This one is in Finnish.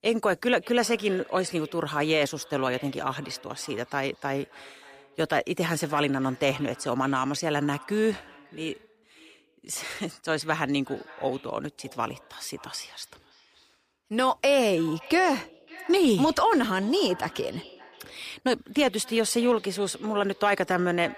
kyllä, kyllä, sekin olisi niinku turhaa Jeesustelua jotenkin ahdistua siitä. Tai, tai se valinnan on tehnyt, että se oma naama siellä näkyy. Niin se olisi vähän niin kuin outoa nyt sitten valittaa siitä asiasta. No eikö? Niin. Mutta onhan niitäkin. No tietysti jos se julkisuus, mulla nyt on aika tämmöinen